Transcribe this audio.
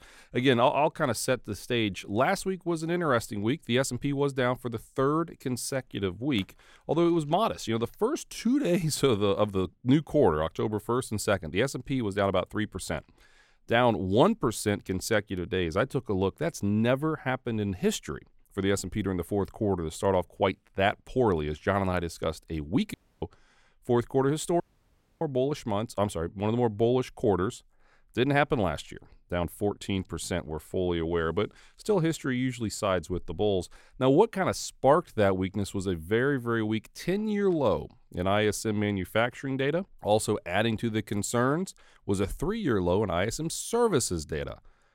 again, I'll, I'll kind of set the stage. Last week was an interesting week. The S&P was down for the third consecutive week, although it was modest. You know, the first two days of the, of the new quarter, October 1st and 2nd, the S&P was down about 3%, down 1% consecutive days. I took a look. That's never happened in history. For the S and P during the fourth quarter to start off quite that poorly, as John and I discussed a week fourth quarter historically more bullish months. I'm sorry, one of the more bullish quarters didn't happen last year, down 14%. We're fully aware, but still, history usually sides with the bulls. Now, what kind of sparked that weakness was a very, very weak 10-year low in ISM manufacturing data. Also, adding to the concerns was a three-year low in ISM services data.